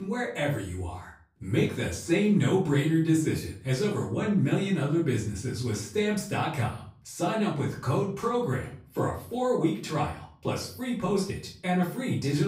wherever you are. Make the same no brainer decision as over 1 million other businesses with Stamps.com. Sign up with Code PROGRAM for a four week trial, plus free postage and a free